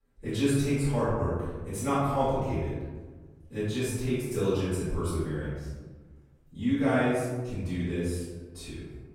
It just takes hard work. It's not complicated. It just takes diligence and perseverance. You guys can do this too.